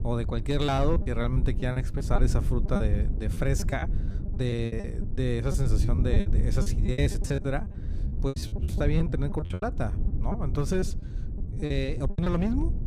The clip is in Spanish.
o de cualquier lado que realmente quieran expresar esa fruta de, de fresca, de, de esa sensación de, de esas ideas, etcétera, pues está bien tener corcholata, ¿no? Entonces, eh, ¿opina lo mismo?